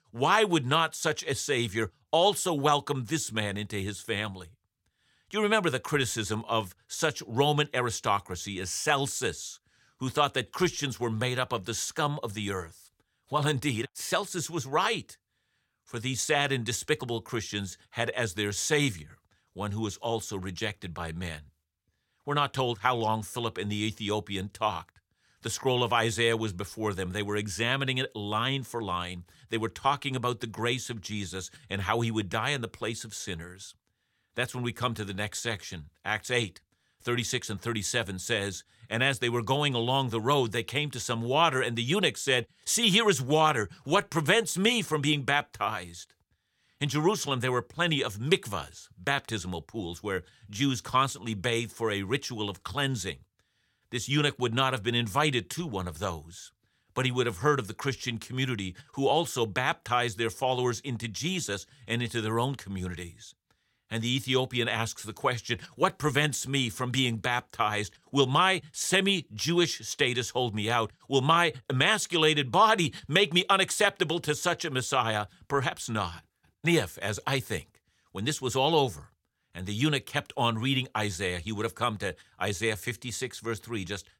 Why would not such a Savior also welcome this man into his family? Do you remember the criticism of such Roman aristocracy as Celsus? Who thought that Christians were made up of the scum of the earth? Well, indeed, Celsus was right, for these sad and despicable Christians had as their savior one who was also rejected by men. We're not told how long Philip and the Ethiopian talked. The scroll of Isaiah was before them, they were examining it line for line. They were talking about the grace of Jesus and how he would die in the place of sinners. That's when we come to the next section, Acts 8. 36 and 37 says, And as they were going along the road, they came to some water, and the eunuch said, See, here is water. What prevents me from being baptized? In Jerusalem, there were plenty of mikvahs, baptismal pools, where Jews constantly bathed for a ritual of cleansing. This eunuch would not have been invited to one of those, but he would have heard of the Christian community who also baptized their followers into Jesus and into their own communities. And the Ethiopian asks the question, What prevents me from being baptized? Will my semi Jewish status hold me out? Will my emasculated body make me unacceptable to such a Messiah? Perhaps not. If, as I think, when this was all over and the eunuch kept on reading Isaiah, he would have come to Isaiah 56, verse 3, just